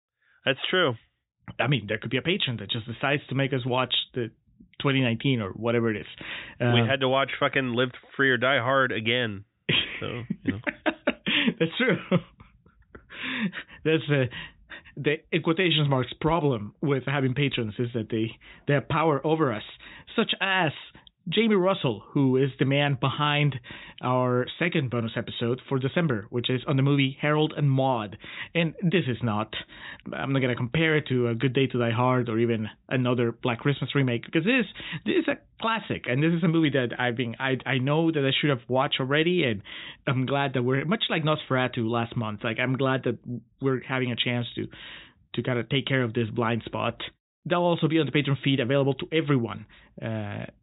That's true. I mean, there could be a patron that just decides to make us watch the 2019 or whatever it is. Uh, we had to watch fucking Live Free or Die Hard again. So, you know. That's true. That's a, the in quotations marks problem with having patrons is that they, they have power over us, such as. Jamie Russell, who is the man behind our second bonus episode for December, which is on the movie Harold and Maud. and this is not—I'm not gonna compare it to a Good Day to Die Hard or even another Black Christmas remake because this, this is a classic, and this is a movie that I've been—I I know that I should have watched already, and I'm glad that we're much like Nosferatu last month. Like I'm glad that we're having a chance to to kind of take care of this blind spot. They'll also be on the Patreon feed available to everyone. Uh,